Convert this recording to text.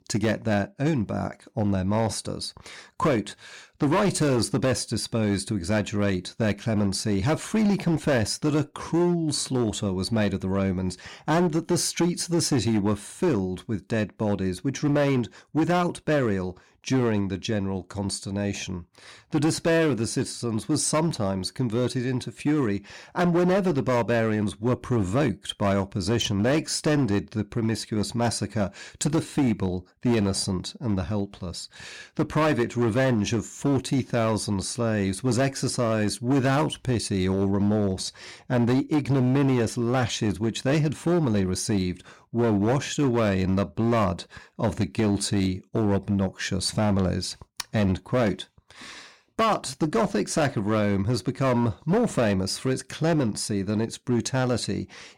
to get their own back on their masters Quote, the writers, the best disposed to exaggerate their clemency, have freely confessed that a cruel slaughter was made of the Romans, and that the streets of the city were filled with dead bodies which remained without burial. During the general consternation, the despair of the citizens was sometimes converted into fury, and whenever the barbarians were provoked by opposition, they extended the promiscuous massacre to the feeble, the innocent, and the helpless. The private revenge of forty thousand slaves was exercised without pity or remorse, and the ignominious lashes which they had formerly received. Were washed away in the blood of the guilty or obnoxious families. End quote. But the Gothic sack of Rome has become more famous for its clemency than its brutality.